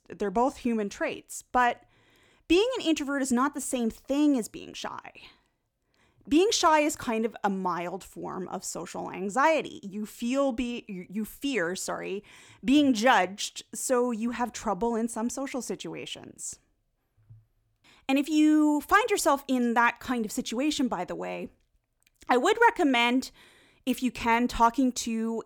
they're both human traits, but being an introvert is not the same thing as being shy. Being shy is kind of a mild form of social anxiety. You feel be you fear, sorry, being judged, so you have trouble in some social situations and if you find yourself in that kind of situation by the way i would recommend if you can talking to